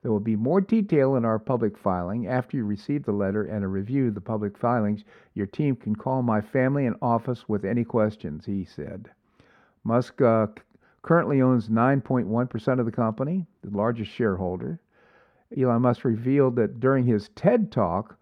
There will be more detail in our public filing. After you receive the letter and a review of the public filings, your team can call my family and office with any questions, he said. Musk uh, c- currently owns 9.1% of the company, the largest shareholder elon musk revealed that during his ted talk